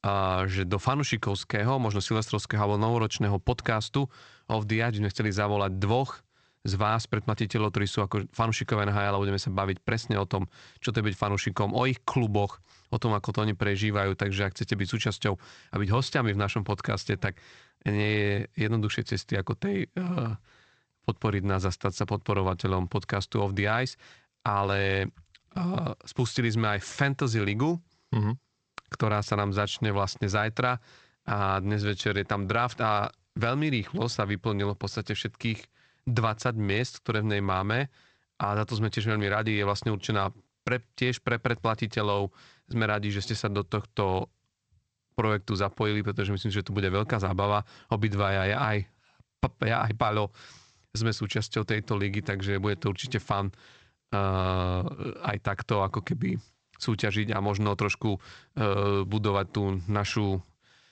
a, že do fanušikovského, možno silvestrovského alebo novoročného podcastu OF DIAD sme chceli zavolať dvoch. Z vás, predplatiteľov, ktorí sú ako fanúšikovia NHL, budeme sa baviť presne o tom, čo to je byť fanúšikom, o ich kluboch, o tom, ako to oni prežívajú. Takže ak chcete byť súčasťou a byť hostiami v našom podcaste, tak nie je jednoduchšie cesty ako tej... Uh, podporiť nás, zastať sa podporovateľom podcastu Of The Ice. Ale uh, spustili sme aj Fantasy League, mm-hmm. ktorá sa nám začne vlastne zajtra. A dnes večer je tam draft a veľmi rýchlo sa vyplnilo v podstate všetkých... 20 miest, ktoré v nej máme a za to sme tiež veľmi radi. Je vlastne určená pre, tiež pre predplatiteľov. Sme radi, že ste sa do tohto projektu zapojili, pretože myslím, že to bude veľká zábava, obidva ja, ja aj ja aj Paľo, sme súčasťou tejto ligy, takže bude to určite fan. Uh, aj takto ako keby súťažiť a možno trošku uh, budovať tú našu